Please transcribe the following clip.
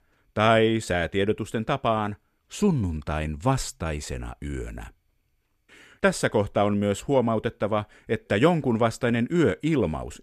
tai säätiedotusten tapaan sunnuntain vastaisena yönä. Tässä kohtaa on myös huomautettava, että jonkun vastainen yö ilmaus